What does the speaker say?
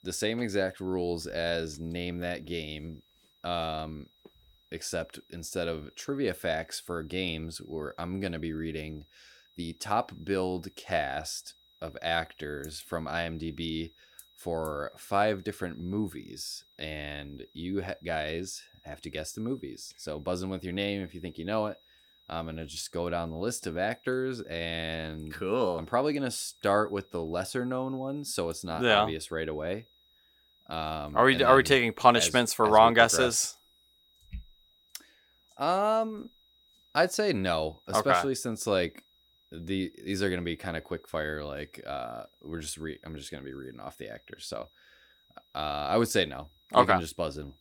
the same exact rules as name that game um except instead of trivia facts for games where i'm gonna be reading the top build cast of actors from imdb for five different movies and you ha- guys have to guess the movies so buzzing with your name if you think you know it I'm gonna just go down the list of actors, and cool. I'm probably gonna start with the lesser-known ones, so it's not yeah. obvious right away. Um, are we? Are we taking punishments as, for as wrong guesses? Um, I'd say no, especially okay. since like the these are gonna be kind of quick fire. Like, uh, we're just re- I'm just gonna be reading off the actors. So, uh, I would say no. Okay, you can just buzz in